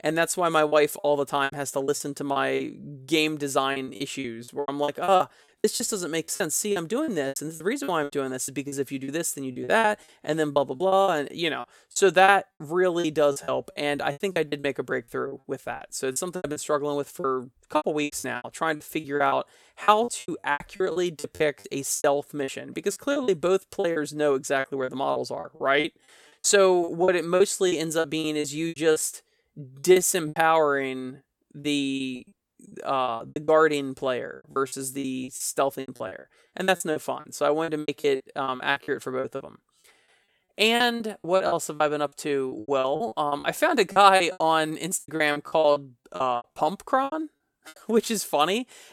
and that's why my wife all the time has to listen to my game design issues where i'm like uh oh, this just doesn't make sense. See, I'm doing this. And this is the reason why I'm doing this is because if you do this, then you do that. And then blah, blah, blah. And, you know, so that really does help. And I think I did make a breakthrough with that. So it's something I've been struggling with for a couple weeks now, trying to figure out how to accurately depict a stealth mission. Because clearly both players know exactly where the models are, right? So what it mostly ends up being is you just disempowering the uh, the guarding player versus the stealthing player. And that's no fun. So I wanted to make it, um, accurate for both of them. And what else have I been up to? Well, um, I found a guy on Instagram called, uh, pump cron, which is funny.